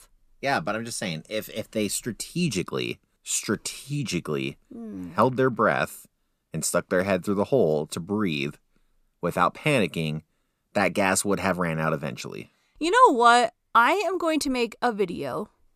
yeah but i'm just saying if if they strategically strategically mm. held their breath and stuck their head through the hole to breathe without panicking that gas would have ran out eventually. you know what i am going to make a video.